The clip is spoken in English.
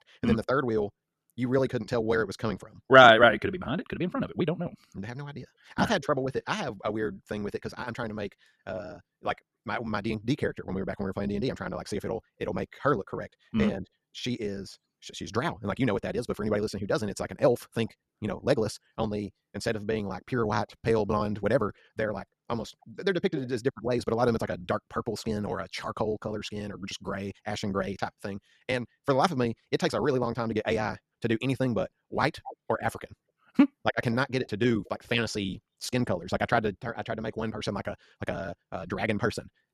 and mm-hmm. then the third wheel you really couldn't tell where it was coming from right right could it be behind it could it be in front of it we don't know I have no idea no. i've had trouble with it i have a weird thing with it because i'm trying to make uh like my my d and d character when we were back when we were playing d and d i'm trying to like see if it'll it'll make her look correct mm-hmm. and she is she's drow and like you know what that is but for anybody listening who doesn't it's like an elf think you know, legless only instead of being like pure white, pale, blonde, whatever, they're like almost they're depicted as different ways, but a lot of them it's like a dark purple skin or a charcoal color skin or just gray, ashen gray type thing. And for the life of me, it takes a really long time to get AI to do anything but white or African. Like I cannot get it to do like fantasy skin colors. Like I tried to turn, I tried to make one person like a like a, a dragon person,